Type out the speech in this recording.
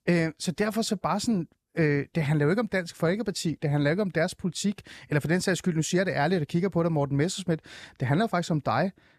Øh, så derfor så bare sådan, øh, det handler jo ikke om Dansk Folkeparti, det handler jo ikke om deres politik, eller for den sags skyld, nu siger jeg det ærligt, at jeg kigger på dig, Morten Messersmith, det handler faktisk om dig.